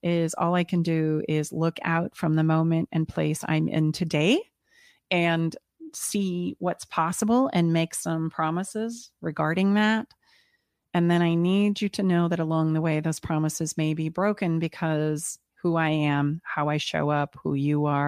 is all I can do is look out from the moment and place I'm in today and See what's possible and make some promises regarding that. And then I need you to know that along the way, those promises may be broken because who I am, how I show up, who you